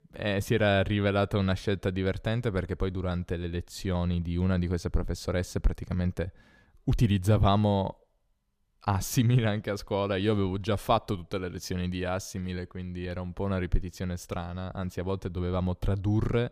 eh, si era rivelata una scelta divertente perché poi durante le lezioni di una di queste professoresse praticamente utilizzavamo... Assimil anche a scuola, io avevo già fatto tutte le lezioni di assimil quindi era un po' una ripetizione strana anzi a volte dovevamo tradurre